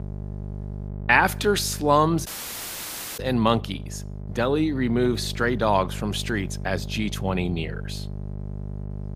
After slums and monkeys, Delhi removes stray dogs from streets as G20 nears.